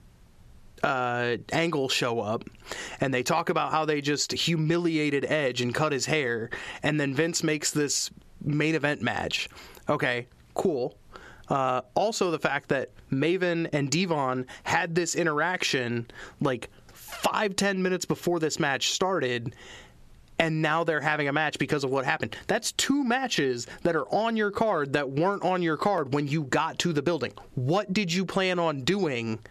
uh, Angle show up, and they talk about how they just humiliated Edge and cut his hair. And then Vince makes this main event match. Okay, cool. Uh, also, the fact that Maven and Devon had this interaction like five ten minutes before this match started. And now they're having a match because of what happened. That's two matches that are on your card that weren't on your card when you got to the building. What did you plan on doing